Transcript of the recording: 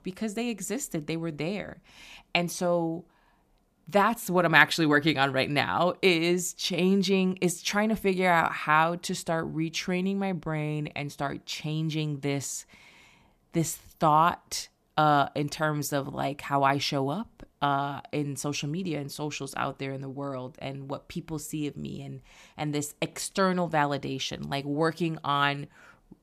because they existed they were there and so that's what i'm actually working on right now is changing is trying to figure out how to start retraining my brain and start changing this this thought uh, in terms of like how i show up uh, in social media and socials out there in the world and what people see of me and and this external validation like working on